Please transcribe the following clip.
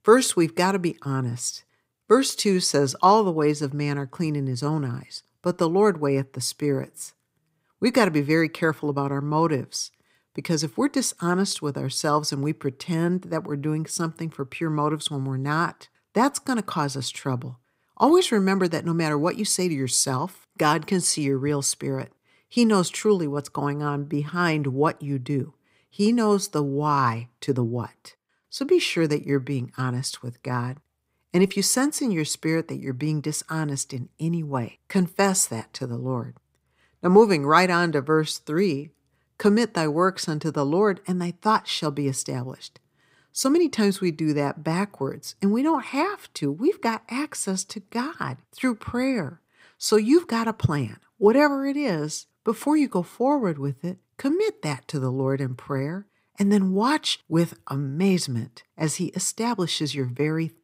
First, we've got to be honest. Verse 2 says, All the ways of man are clean in his own eyes, but the Lord weigheth the spirits. We've got to be very careful about our motives. Because if we're dishonest with ourselves and we pretend that we're doing something for pure motives when we're not, that's going to cause us trouble. Always remember that no matter what you say to yourself, God can see your real spirit. He knows truly what's going on behind what you do, He knows the why to the what. So be sure that you're being honest with God. And if you sense in your spirit that you're being dishonest in any way, confess that to the Lord. Now, moving right on to verse 3. Commit thy works unto the Lord, and thy thoughts shall be established. So many times we do that backwards, and we don't have to. We've got access to God through prayer. So you've got a plan. Whatever it is, before you go forward with it, commit that to the Lord in prayer, and then watch with amazement as He establishes your very